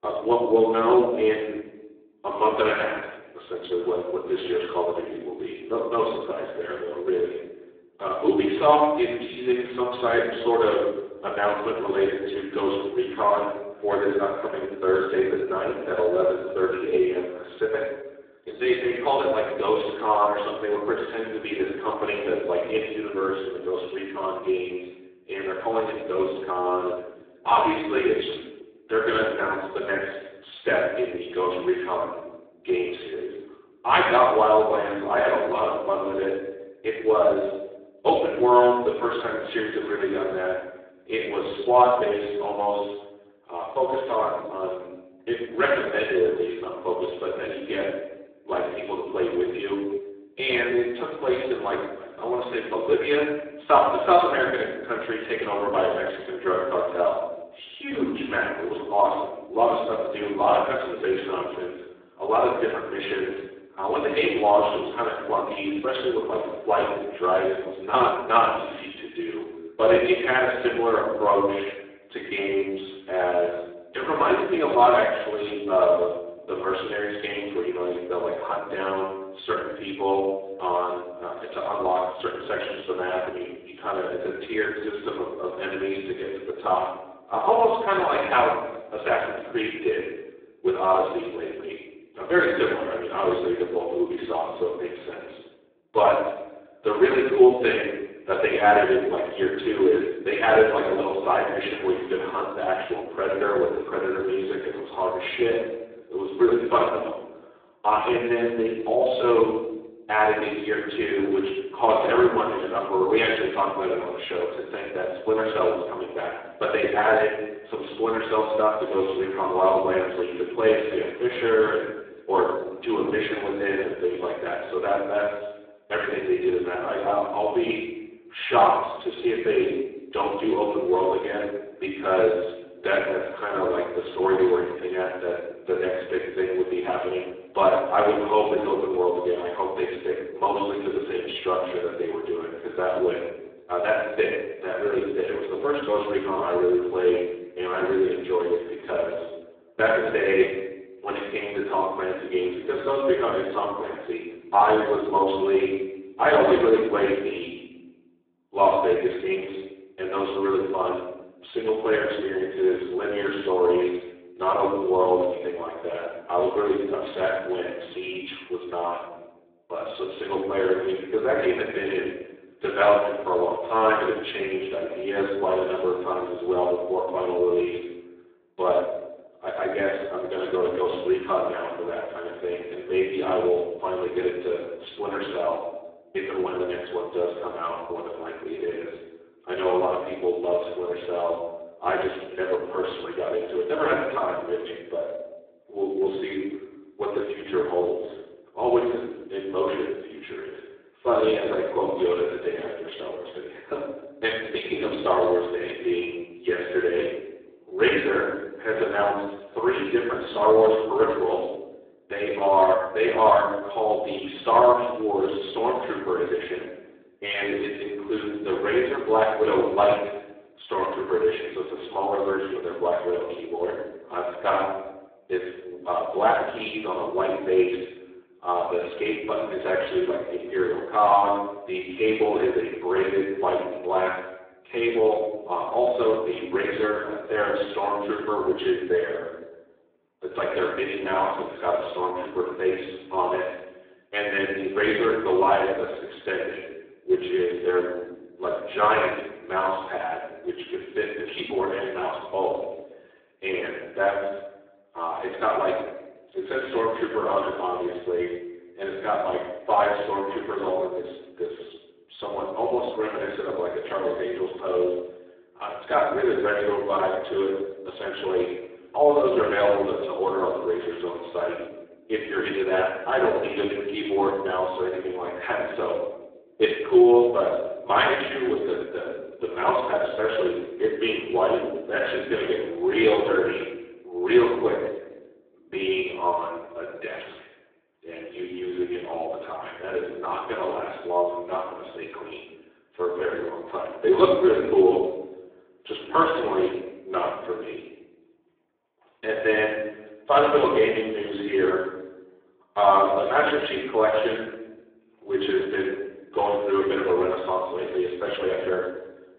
uh, we'll know in a month and a half essentially what, what this year's call of duty will be no, no surprise there though really uh, ubisoft is teasing some si- sort of announcement related to ghost recon for this upcoming Thursday, the 9th at 11:30 a.m. Pacific, they they called it like Ghost Con or something. They were pretending to be this company that's like in universe in the Ghost Recon games, and they're calling it Ghost Con. And obviously, it's just they're gonna announce the next step in the Ghost Recon game series. I got Wildlands. I had a lot of fun with it. It was open world. The first time the series had really done that. It was squad based almost. Uh, focused on on it recommended at least not focused but that you get like people to play with you and it took place in like I want to say Bolivia South a South American country taken over by a Mexican drug cartel huge map it was awesome a lot of stuff to do a lot of customization options a lot of different missions uh, when the game launched it was kind of clunky especially with like flight and driving it was not not easy to do but it, it had a similar approach. To games as it reminded me a lot actually of the mercenaries games where you know you have to like hunt down certain people on uh, to unlock certain sections of the map and you you kind of it's a tiered system of of enemies to get to the top uh, almost kind of like how assassin's creed did with odyssey lately uh, very similar i mean obviously they're both ubisoft so it makes sense but the really cool thing that they added in like year two is they added like a little side mission where you could hunt the actual predator with the predator music and it was hard as shit. It was really fun though, uh, and then they also added in year two, which caused everyone in an uproar. We actually talked about it on the show to think that Splinter Cell was coming back, but they added some Splinter Cell stuff to Ghost Recon Wildlands where you could play as Sam Fisher and or do a mission with him and things like that. So that that's everything they did in that. I I'll, I'll be shocked to see if they don't do open world again because that that's kind of like the story they were hinting at that the next big thing would be happening but i would hope it's open world again i hope they stick mostly to the same structure that they were doing because that would uh, that fit that really fit it was the first ghost recon i really played and i really enjoyed it because back in the day when it came to tom clancy games because ghost recon is tom clancy i was mostly i had only really played the Las Vegas games, and those are really fun single player experiences, linear stories, not open world, anything like that. I was really upset when Siege was not a single player or anything because that game had been in development for a long time. It had changed ideas quite a number of times as well before final release. But I, I guess I'm going to go to Ghost Recon now for that kind of thing, and maybe I will finally get into Splinter Cell. If and when the next one does come out, more than likely it is. I know a lot of people love Splinter Cell. I just never personally got into it; never had the time, really. But we'll we'll see what the future holds. Always in in motion, the future is. Funny as I quote Yoda the day after Star Wars Day. and speaking of Star Wars Day being yesterday, Razor has announced three different Star Wars peripherals. They are. They are called the Star Wars Stormtrooper Edition, and it includes the Razer Black Widow Light Stormtrooper Edition, so it's a smaller version of their Black Widow keyboard. Uh, it's got its uh, black keys on a white base. Uh, the escape button is actually like the Imperial cog. The cable is a braided white and black cable. Uh, also, the Razer Atheris Stormtrooper, which is their. It's like their mini Mouse, and it's got a stormtrooper face on it, and then the Razor Goliathus Extended, which is their like giant mouse pad, which could fit the keyboard and mouse both, and that's, uh, it's got like, it says stormtrooper on it obviously, and it's got like five stormtroopers all in this this somewhat almost reminiscent of like a Charlie's Angels pose. Uh, it's got really retro vibe to it essentially. All of those are available to, to order on the Razor Zone site if you're into that. I don't need a new keyboard, mouse, or anything like that. So it's cool. But my issue with the the, the mouse pad, especially, is it being white. That shit's going to get real dirty real quick being on a desk and you using it all the time. That is not going to last long and not going to stay clean for a very long time. They look really cool, just personally, not for me. And then, final bit of gaming news here uh, the Master Chief Collection, which has been going through a bit of a renaissance lately, especially after